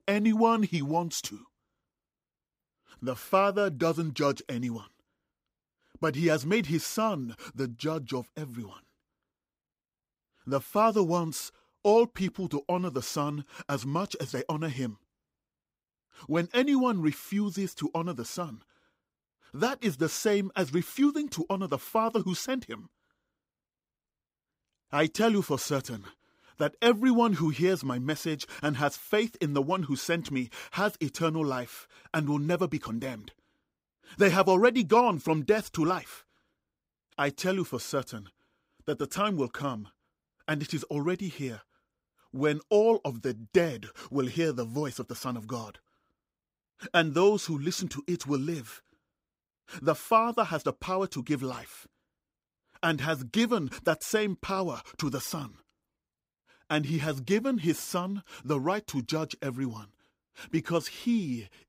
anyone he wants to. The Father doesn't judge anyone, but He has made His Son the judge of everyone. The Father wants all people to honor the Son as much as they honor Him. When anyone refuses to honor the Son, that is the same as refusing to honor the Father who sent Him. I tell you for certain. That everyone who hears my message and has faith in the one who sent me has eternal life and will never be condemned. They have already gone from death to life. I tell you for certain that the time will come, and it is already here, when all of the dead will hear the voice of the Son of God, and those who listen to it will live. The Father has the power to give life, and has given that same power to the Son. And he has given his son the right to judge everyone, because he